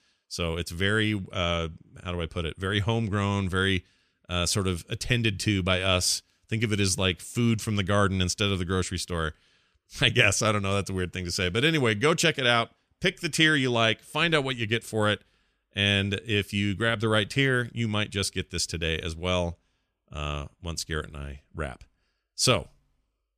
so it's very uh, how do I put it? Very homegrown, very uh, sort of attended to by us. Think of it as like food from the garden instead of the grocery store. I guess I don't know. That's a weird thing to say, but anyway, go check it out. Pick the tier you like. Find out what you get for it, and if you grab the right tier, you might just get this today as well. Uh, once Garrett and I wrap. So,